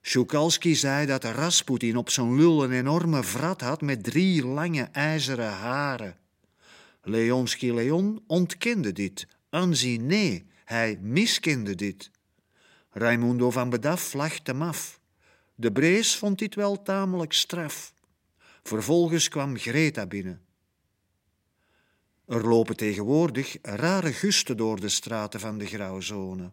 Schukalski zei dat Rasputin op zijn lul een enorme wrat had met drie lange ijzeren haren. Leonski-Leon ontkende dit, aanzien: nee. Hij miskende dit. Raimundo van Bedaf lacht hem af. De Brees vond dit wel tamelijk straf. Vervolgens kwam Greta binnen. Er lopen tegenwoordig rare gusten door de straten van de Grauwzone.